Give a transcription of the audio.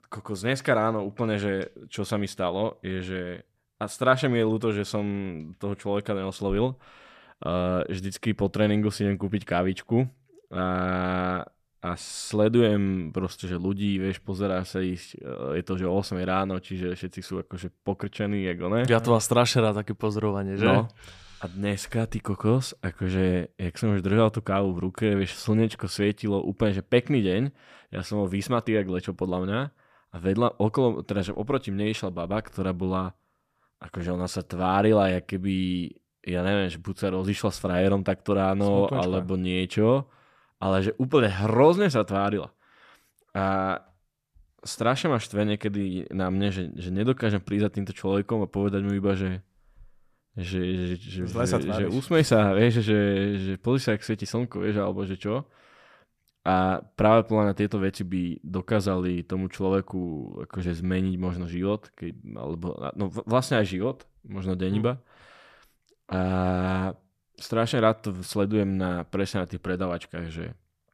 z dneska ráno úplne, že čo sa mi stalo, je, že... A strašne mi je ľúto, že som toho človeka neoslovil. Uh, vždycky po tréningu si idem kúpiť kávičku uh, a sledujem proste, že ľudí, vieš, pozerá sa ísť, je to, že o 8 ráno, čiže všetci sú akože pokrčení, ako ne? Ja to mám strašne také pozorovanie, že? No. A dneska, ty kokos, akože, jak som už držal tú kávu v ruke, vieš, slnečko svietilo, úplne, že pekný deň, ja som ho vysmatý, ak lečo podľa mňa, a vedľa, okolo, teda, že oproti mne išla baba, ktorá bola, akože ona sa tvárila, ja keby, ja neviem, že buď sa rozišla s frajerom takto ráno, smutnečka. alebo niečo ale že úplne hrozne sa tvárila. A strašne ma štve niekedy na mne, že, že nedokážem prísť týmto človekom a povedať mu iba, že že, že, že, že, sa, že, že usmej sa, vieš, že, že, že pozri sa, k svieti slnko, vieš, alebo že čo. A práve podľa na tieto veci by dokázali tomu človeku akože zmeniť možno život, keď, alebo, no vlastne aj život, možno deň iba. A strašne rád to sledujem na, presne na tých predavačkách, že